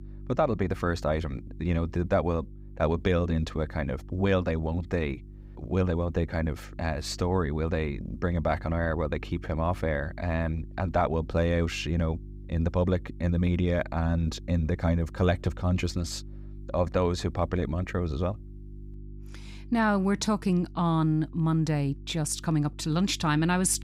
But that'll be the first item. You know th- that will that will build into a kind of will they, won't they? will they will they kind of uh, story will they bring him back on air will they keep him off air and um, and that will play out you know in the public in the media and in the kind of collective consciousness of those who populate montrose as well now we're talking on monday just coming up to lunchtime and i was